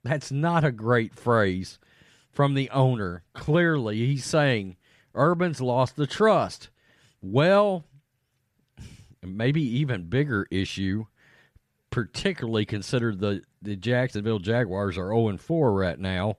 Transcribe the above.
that's not a great phrase. From the owner. Clearly he's saying Urban's lost the trust. Well, maybe even bigger issue, particularly considered the, the Jacksonville Jaguars are 0-4 right now,